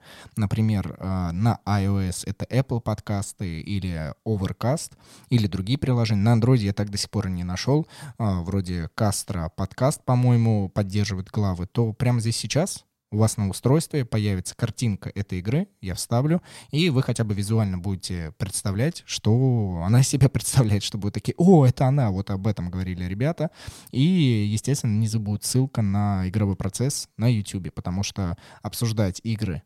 например, на iOS это Apple подкасты или Overcast или другие приложения. На Android я так до сих пор и не нашел. Вроде Castro подкаст, по-моему, поддерживает главы. То прямо здесь сейчас у вас на устройстве появится картинка этой игры, я вставлю, и вы хотя бы визуально будете представлять, что она себя представляет, что будет такие, о, это она, вот об этом говорили ребята, и, естественно, не забудут ссылка на игровой процесс на YouTube, потому что обсуждать игры